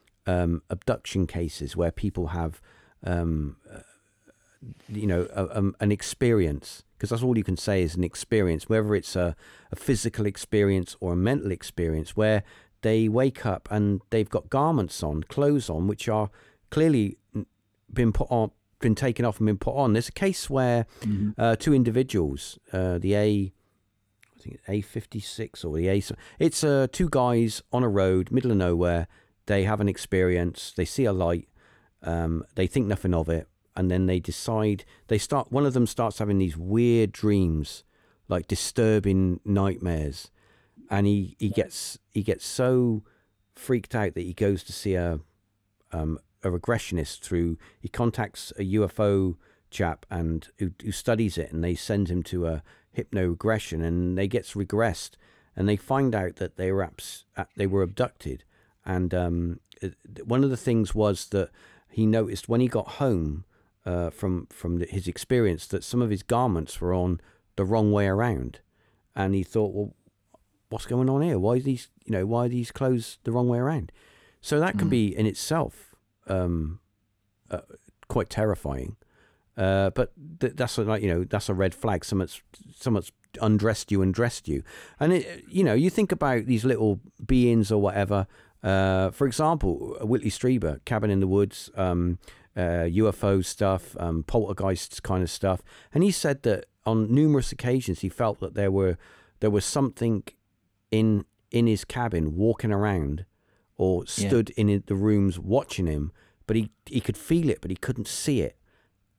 um, abduction cases where people have um, uh, you know a, a, an experience. Because that's all you can say is an experience, whether it's a, a physical experience or a mental experience, where they wake up and they've got garments on, clothes on, which are clearly been put on, been taken off, and been put on. There's a case where mm-hmm. uh, two individuals, uh, the A, I think A fifty six or the A, it's uh, two guys on a road, middle of nowhere. They have an experience. They see a light. Um, they think nothing of it. And then they decide they start one of them starts having these weird dreams like disturbing nightmares and he, he gets he gets so freaked out that he goes to see a um, a regressionist through he contacts a UFO chap and who, who studies it and they send him to a hypno regression and they gets regressed and they find out that they were, abs- they were abducted and um, one of the things was that he noticed when he got home. Uh, from from the, his experience that some of his garments were on the wrong way around and he thought well what's going on here why is these you know why are these clothes the wrong way around so that mm-hmm. can be in itself um uh, quite terrifying uh but th- that's a, like you know that's a red flag someone's someone's undressed you and dressed you and it you know you think about these little beings or whatever uh for example uh, willy streber cabin in the woods um uh, UFO stuff, um, poltergeists kind of stuff, and he said that on numerous occasions he felt that there were there was something in in his cabin walking around or stood yeah. in the rooms watching him, but he he could feel it, but he couldn't see it,